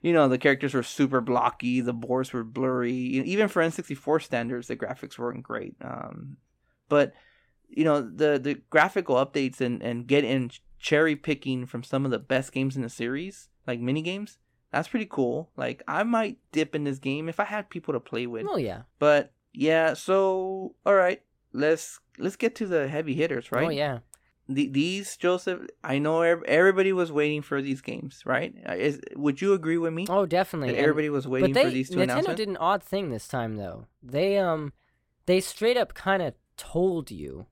you know, the characters were super blocky, the boards were blurry. Even for N64 standards, the graphics weren't great. Um but you know, the the graphical updates and, and get in cherry picking from some of the best games in the series, like mini games. That's pretty cool. Like, I might dip in this game if I had people to play with. Oh yeah. But yeah. So all right, let's let's get to the heavy hitters, right? Oh yeah. The, these Joseph, I know everybody was waiting for these games, right? Is, would you agree with me? Oh, definitely. That everybody and was waiting but they, for these two. Nintendo did an odd thing this time, though. They um, they straight up kind of told you